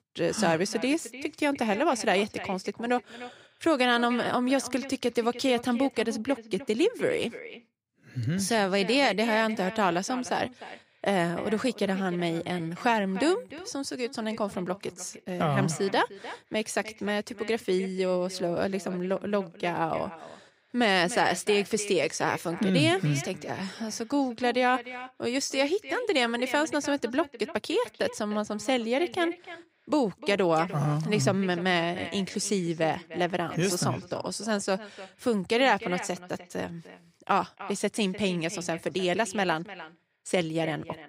m- ja. så det tyckte jag inte heller var så jättekonstigt. Men då, frågan han om, om jag skulle tycka att det var okej att han bokades Blocket Delivery. Mm-hmm. Så här, vad är Det Det har jag inte hört talas om. så här. Eh, Och här. Då skickade han mig en skärmdump som såg ut som den kom från Blockets eh, ja. hemsida. Med exakt med typografi och, sl- och liksom lo- logga. och Med så här, steg för steg, så här funkar mm-hmm. det. Så, tänkte jag, och så googlade jag och just det, jag hittade inte det. Men det fanns något som hette Blocket-paketet som man som säljare kan boka då, Aha, liksom med, med inklusive leverans och sånt. Då. Och så, sen så funkar det där på något sätt att äh, ja, det sätts in pengar som sen fördelas mellan säljaren och,